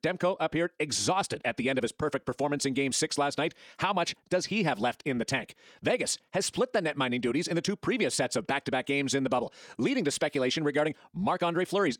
demko appeared exhausted at the end of his perfect performance in game six last night how much. Does he have left in the tank? Vegas has split the net mining duties in the two previous sets of back to back games in the bubble, leading to speculation regarding Marc Andre Fleury's